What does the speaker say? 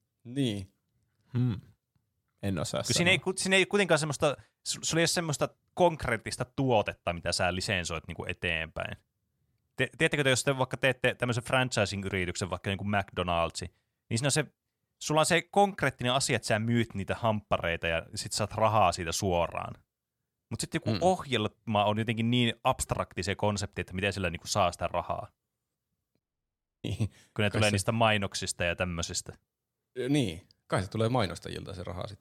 Niin. Hmm. En osaa siinä sanoa. Ei, siinä ei kuitenkaan semmoista, se semmoista konkreettista tuotetta, mitä sä lisensoit eteenpäin. Tiedättekö te, jos te vaikka teette tämmöisen franchising-yrityksen, vaikka niin kuin McDonald'si niin on se, sulla on se konkreettinen asia, että sä myyt niitä hamppareita ja sit saat rahaa siitä suoraan. Mut sitten joku hmm. ohjelma on jotenkin niin abstrakti se konsepti, että miten sillä niin kuin saa sitä rahaa, niin, kun ne tulee niistä mainoksista ja tämmöisistä. Niin, kai se tulee mainostajilta se rahaa